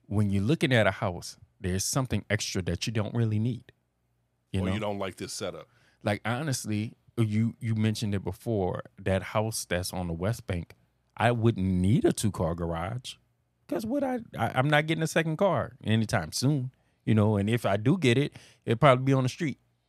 when you're looking at a house there's something extra that you don't really need you or know? you don't like this setup? Like honestly, you you mentioned it before that house that's on the West Bank. I wouldn't need a two car garage because what I, I I'm not getting a second car anytime soon. You know, and if I do get it, it probably be on the street.